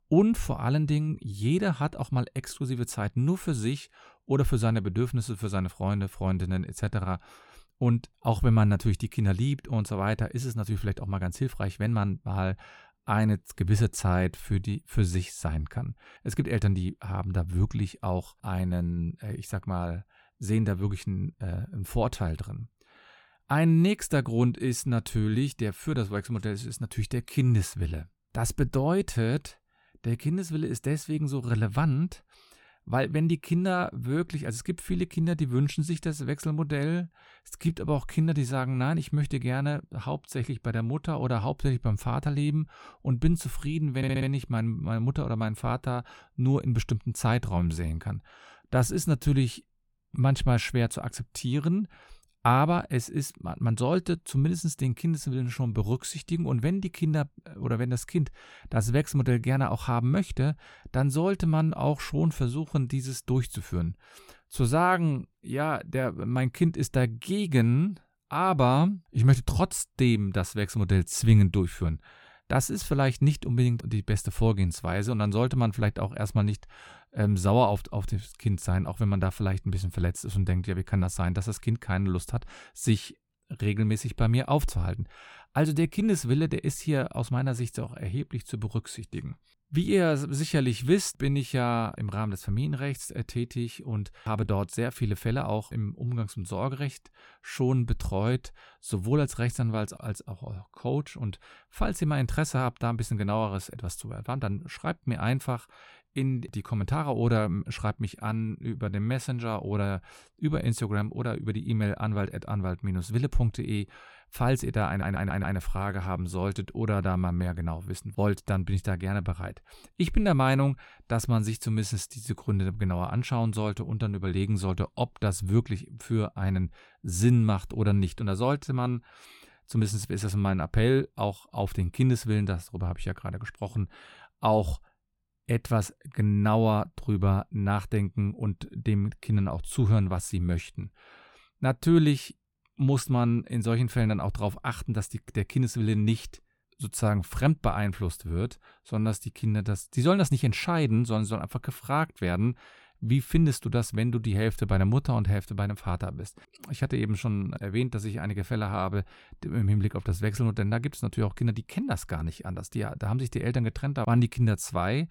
und vor allen Dingen jeder hat auch mal exklusive Zeit nur für sich oder für seine Bedürfnisse für seine Freunde Freundinnen etc und auch wenn man natürlich die Kinder liebt und so weiter ist es natürlich vielleicht auch mal ganz hilfreich wenn man mal eine gewisse Zeit für die für sich sein kann. Es gibt Eltern, die haben da wirklich auch einen ich sag mal sehen da wirklich einen, einen Vorteil drin. Ein nächster Grund ist natürlich, der für das Wechselmodell ist, ist natürlich der Kindeswille. Das bedeutet, der Kindeswille ist deswegen so relevant, weil wenn die Kinder wirklich, also es gibt viele Kinder, die wünschen sich das Wechselmodell, es gibt aber auch Kinder, die sagen, nein, ich möchte gerne hauptsächlich bei der Mutter oder hauptsächlich beim Vater leben und bin zufrieden, wenn ich meine Mutter oder meinen Vater nur in bestimmten Zeiträumen sehen kann. Das ist natürlich manchmal schwer zu akzeptieren. Aber es ist, man sollte zumindest den Kindeswillen schon berücksichtigen. Und wenn die Kinder oder wenn das Kind das Wechselmodell gerne auch haben möchte, dann sollte man auch schon versuchen, dieses durchzuführen. Zu sagen, ja, der, mein Kind ist dagegen, aber ich möchte trotzdem das Wechselmodell zwingend durchführen. Das ist vielleicht nicht unbedingt die beste Vorgehensweise, und dann sollte man vielleicht auch erstmal nicht ähm, sauer auf, auf das Kind sein, auch wenn man da vielleicht ein bisschen verletzt ist und denkt, ja, wie kann das sein, dass das Kind keine Lust hat, sich regelmäßig bei mir aufzuhalten? Also der Kindeswille, der ist hier aus meiner Sicht auch erheblich zu berücksichtigen. Wie ihr sicherlich wisst, bin ich ja im Rahmen des Familienrechts tätig und habe dort sehr viele Fälle auch im Umgangs- und Sorgerecht schon betreut, sowohl als Rechtsanwalt als auch als Coach. Und falls ihr mal Interesse habt, da ein bisschen genaueres etwas zu erfahren, dann schreibt mir einfach in die Kommentare oder schreibt mich an über den Messenger oder über Instagram oder über die E-Mail-Anwalt-Wille.de. Falls ihr da eine Frage haben solltet oder da mal mehr genau wissen wollt, dann bin ich da gerne bereit. Ich bin der Meinung, dass man sich zumindest diese Gründe genauer anschauen sollte und dann überlegen sollte, ob das wirklich für einen Sinn macht oder nicht. Und da sollte man, zumindest ist das mein Appell, auch auf den Kindeswillen, darüber habe ich ja gerade gesprochen, auch etwas genauer drüber nachdenken und den Kindern auch zuhören, was sie möchten. Natürlich muss man in solchen Fällen dann auch darauf achten, dass die, der Kindeswille nicht sozusagen fremd beeinflusst wird, sondern dass die Kinder das, die sollen das nicht entscheiden, sondern sollen einfach gefragt werden. Wie findest du das, wenn du die Hälfte bei der Mutter und Hälfte bei dem Vater bist? Ich hatte eben schon erwähnt, dass ich einige Fälle habe im Hinblick auf das Wechselmodell. Denn da gibt es natürlich auch Kinder, die kennen das gar nicht anders. Die, da haben sich die Eltern getrennt, da waren die Kinder zwei